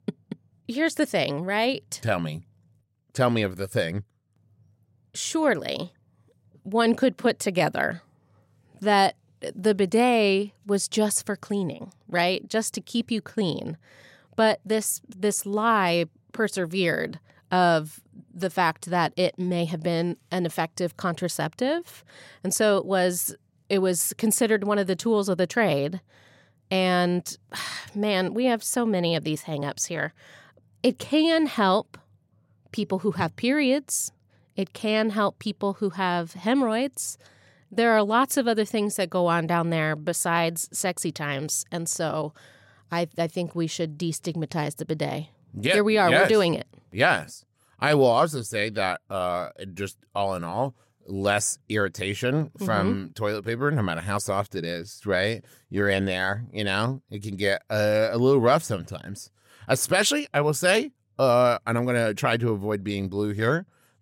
Here's the thing, right? Tell me, Tell me of the thing. surely one could put together that the bidet was just for cleaning, right? Just to keep you clean. but this this lie persevered of the fact that it may have been an effective contraceptive. And so it was it was considered one of the tools of the trade. And man, we have so many of these hangups here it can help people who have periods it can help people who have hemorrhoids there are lots of other things that go on down there besides sexy times and so i, I think we should destigmatize the bidet yep. there we are yes. we're doing it yes i will also say that uh, just all in all less irritation from mm-hmm. toilet paper no matter how soft it is right you're in there you know it can get uh, a little rough sometimes Especially, I will say, uh, and I'm going to try to avoid being blue here,